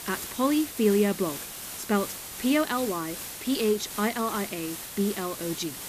at polyphilia blog, spelled P O L Y P H I L I A B L O G.